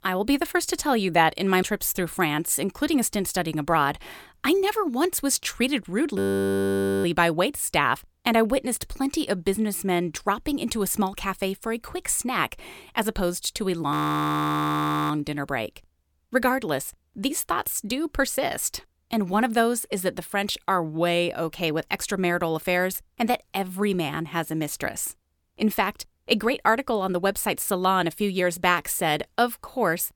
I will be the first to tell you that in my trips through France, including a stint studying abroad, I never once was treated rudely by wait staff, and I witnessed plenty of businessmen dropping into a small cafe for a quick snack as opposed to a long dinner break. Regardless, these thoughts do persist. And one of those is that the French are way okay with extramarital affairs and that every man has a mistress. In fact, a great article on the website Salon a few years back said, of course,